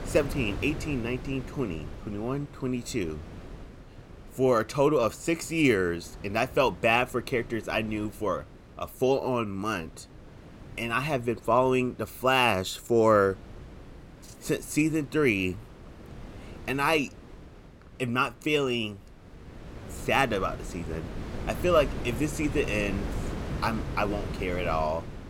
17 18 19 20 21 22 for a total of 6 years and I felt bad for characters I knew for a full-on month and I have been following The Flash for since season 3 and I am not feeling sad about the season I feel like if this season ends I'm I won't care at all